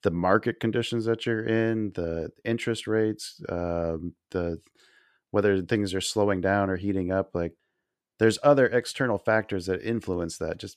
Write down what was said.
the market conditions that you're in, the interest rates, uh, the whether things are slowing down or heating up like there's other external factors that influence that just